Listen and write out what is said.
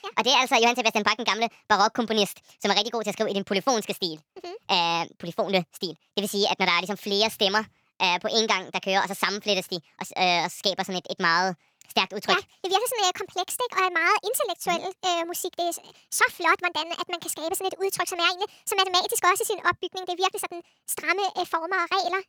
Og det er altså Johan Sebastian Bach, den gamle barokkomponist, som er rigtig god til at skrive i den polyfonske stil. Mm-hmm. Polyfonde stil. Det vil sige, at når der er ligesom, flere stemmer øh, på en gang, der kører, og så sammenflittes de, og, øh, og skaber sådan et, et meget stærkt udtryk. Yeah. Det virker sådan uh, komplekst ikke? og meget intellektuel uh, musik. Det er så flot, hvordan at man kan skabe sådan et udtryk, som er egentlig så matematisk også i sin opbygning. Det er virkelig sådan stramme uh, former og regler,